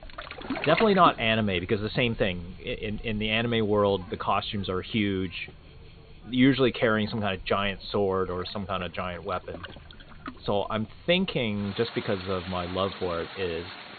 definitely not anime because the same thing in, in the anime world, the costumes are huge, usually carrying some kind of giant sword or some kind of giant weapon. So I'm thinking just because of my love for it is